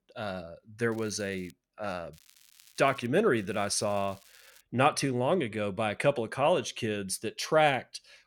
there was a uh, documentary that I saw not too long ago by a couple of college kids that tracked